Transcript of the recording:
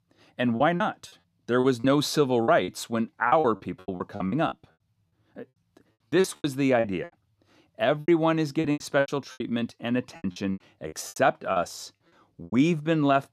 And why not? There was no civil rights when our people were coming up. This was the idea. Everyone is getting special treatment and attention except us. We've been left